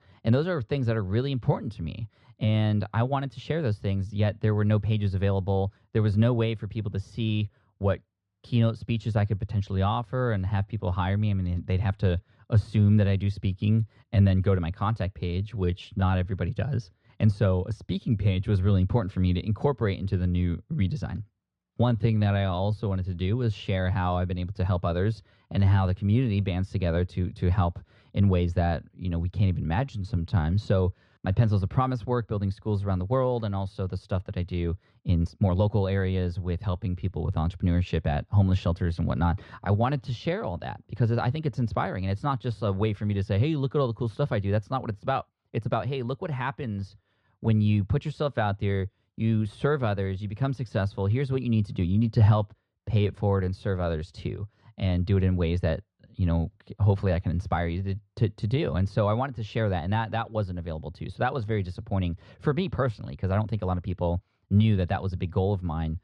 And those are things that are really important to me. And I wanted to share those things, yet there were no pages available. There was no way for people to see what keynote speeches I could potentially offer and have people hire me. I mean, they'd have to assume that I do speaking and then go to my contact page, which not everybody does. And so a speaking page was really important for me to incorporate into the new redesign. One thing that I also wanted to do was share how I've been able to help others and how the community bands together to to help in ways that you know we can't even imagine sometimes. So my pencils of promise work building schools around the world, and also the stuff that I do in more local areas with helping people with entrepreneurship at homeless shelters and whatnot. I wanted to share all that because I think it's inspiring, and it's not just a way for me to say, "Hey, look at all the cool stuff I do." That's not what it's about. It's about, "Hey, look what happens when you put yourself out there." You serve others, you become successful, here's what you need to do. You need to help pay it forward and serve others too and do it in ways that you know hopefully I can inspire you to, to, to do. And so I wanted to share that and that, that wasn't available too. So that was very disappointing for me personally because I don't think a lot of people knew that that was a big goal of mine